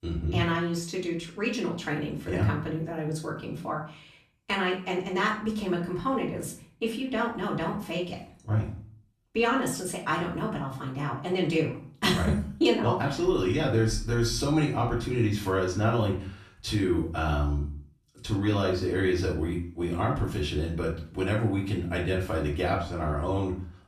and I used to do t- regional training for yeah. the company that I was working for, and I and, and that became a component: is if you don't know, don't fake it. Right. Be honest and say, I don't know, but I'll find out, and then do. Right. you know. Well, absolutely, yeah. There's there's so many opportunities for us not only to um, to realize the areas that we we aren't proficient in, but whenever we can identify the gaps in our own